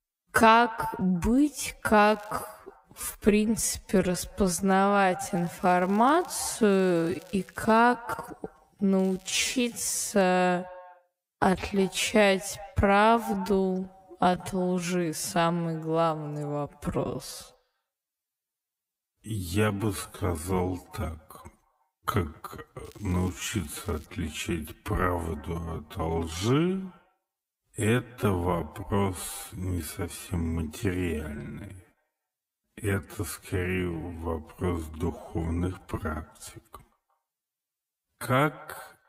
как быть, как, в принципе, распознавать информацию и как научиться отличать правду от лжи, самый главный вопрос. Я бы сказал так. Как научиться отличать правду от лжи, это вопрос не совсем материальный. Это скорее вопрос духовных практик. Как